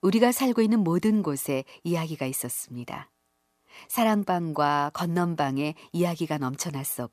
우리가 살고 있는 모든 곳에 이야기가 있었습니다. 사랑방과 건너방에 이야기가